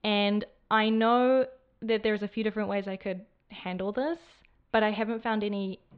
And I know that there's a few different ways I could handle this, but I haven't found any